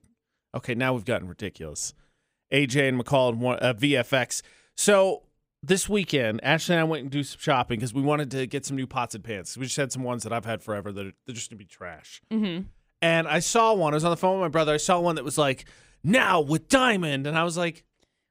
okay, now we've gotten ridiculous. AJ and McCall and one, uh, VFX. So. This weekend, Ashley and I went and do some shopping because we wanted to get some new pots and pans. We just had some ones that I've had forever that are, they're just gonna be trash. Mm-hmm. And I saw one. I was on the phone with my brother. I saw one that was like now with diamond, and I was like,